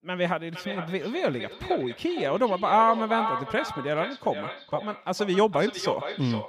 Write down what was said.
men vi hade liksom inget beve- Vi har legat på IKEA och de har bara ah, men vänta till pressmeddelandet kommer. Men, alltså vi jobbar ju inte så.